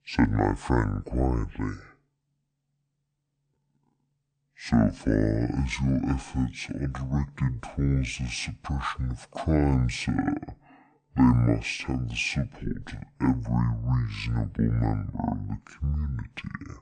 said my friend quietly. So far as your efforts are directed towards the suppression of crime, sir, they must have the support of every reasonable member of the community,